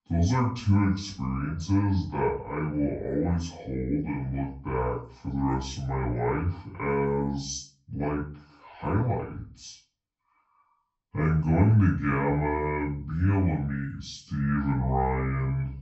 those are two experiences that I will always hold and look back for the rest of my life as like highlights. And going to Gamma, being able to meet Steve and Ryan,